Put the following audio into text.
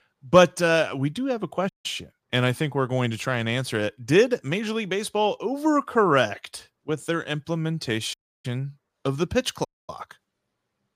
but uh, we do have a question and i think we're going to try and answer it did major league baseball overcorrect with their implementation of the pitch clock